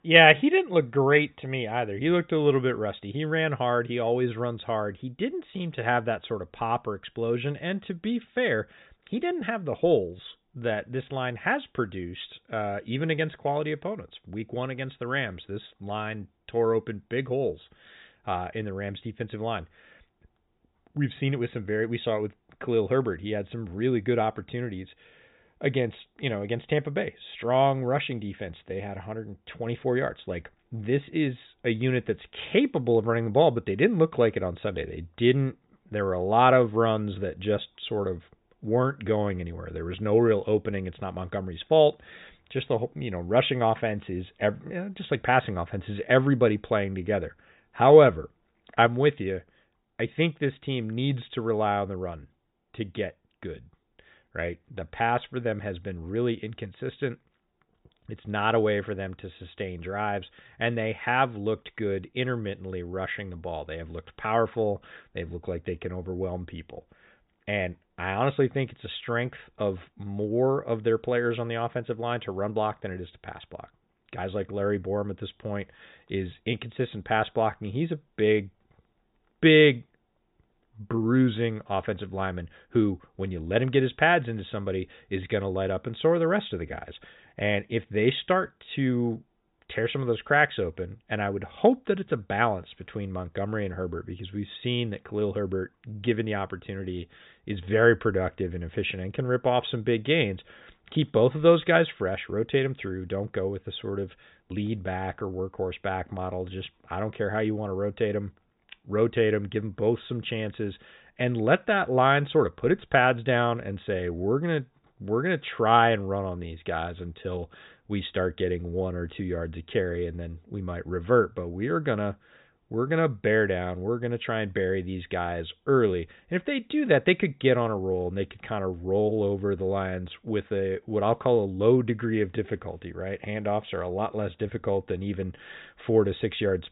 Yeah, he didn't look great to me either. He looked a little bit rusty. He ran hard. He always runs hard. He didn't seem to have that sort of pop or explosion. And to be fair, he didn't have the holes that this line has produced, uh, even against quality opponents. Week one against the Rams, this line tore open big holes uh, in the Rams' defensive line. We've seen it with some very. We saw it with Khalil Herbert. He had some really good opportunities against, you know, against Tampa Bay. Strong rushing defense. They had 124 yards. Like this is a unit that's capable of running the ball, but they didn't look like it on Sunday. They didn't. There were a lot of runs that just sort of weren't going anywhere. There was no real opening. It's not Montgomery's fault. Just the whole you know rushing offense is just like passing offenses. Everybody playing together. However, I'm with you. I think this team needs to rely on the run to get good. Right, the pass for them has been really inconsistent. It's not a way for them to sustain drives, and they have looked good intermittently rushing the ball. They have looked powerful. They've looked like they can overwhelm people, and i honestly think it's a strength of more of their players on the offensive line to run block than it is to pass block guys like larry borm at this point is inconsistent pass blocking he's a big big bruising offensive lineman who when you let him get his pads into somebody is going to light up and so are the rest of the guys and if they start to Tear some of those cracks open. And I would hope that it's a balance between Montgomery and Herbert because we've seen that Khalil Herbert, given the opportunity, is very productive and efficient and can rip off some big gains. Keep both of those guys fresh, rotate them through. Don't go with the sort of lead back or workhorse back model. Just, I don't care how you want to rotate them, rotate them, give them both some chances, and let that line sort of put its pads down and say, We're going to we're going to try and run on these guys until we start getting one or two yards of carry and then we might revert but we are going to we're going to bear down we're going to try and bury these guys early and if they do that they could get on a roll and they could kind of roll over the lines with a what I'll call a low degree of difficulty right handoffs are a lot less difficult than even 4 to 6 yard